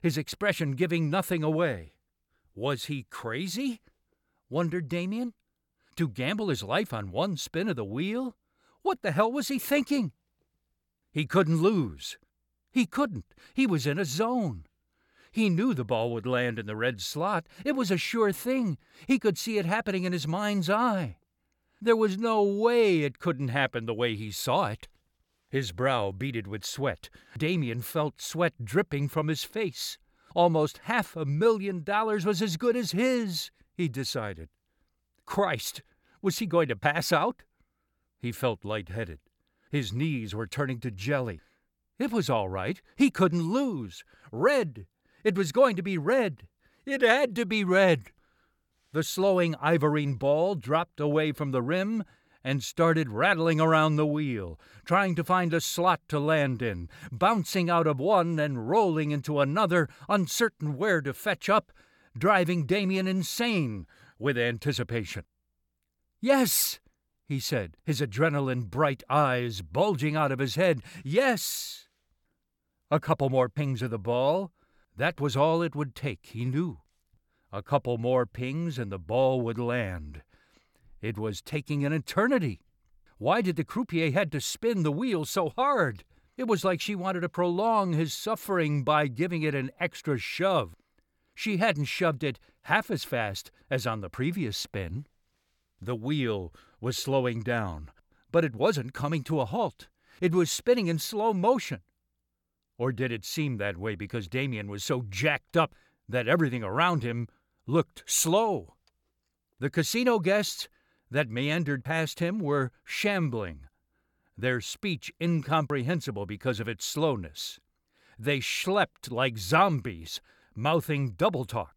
his expression giving nothing away. Was he crazy? wondered Damien. To gamble his life on one spin of the wheel? What the hell was he thinking? He couldn't lose. He couldn't. He was in a zone. He knew the ball would land in the red slot. It was a sure thing. He could see it happening in his mind's eye. There was no way it couldn't happen the way he saw it." His brow beaded with sweat. Damien felt sweat dripping from his face. Almost half a million dollars was as good as his, he decided. Christ, was he going to pass out? He felt lightheaded. His knees were turning to jelly. It was all right. He couldn't lose. Red. It was going to be red. It had to be red. The slowing ivory ball dropped away from the rim and started rattling around the wheel, trying to find a slot to land in, bouncing out of one and rolling into another, uncertain where to fetch up, driving Damien insane with anticipation. Yes, he said, his adrenaline bright eyes bulging out of his head. Yes! A couple more pings of the ball. That was all it would take, he knew. A couple more pings, and the ball would land. It was taking an eternity. Why did the croupier had to spin the wheel so hard? It was like she wanted to prolong his suffering by giving it an extra shove. She hadn't shoved it half as fast as on the previous spin. The wheel was slowing down, but it wasn't coming to a halt. It was spinning in slow motion. Or did it seem that way because Damien was so jacked up that everything around him Looked slow. The casino guests that meandered past him were shambling, their speech incomprehensible because of its slowness. They schlepped like zombies, mouthing double talk.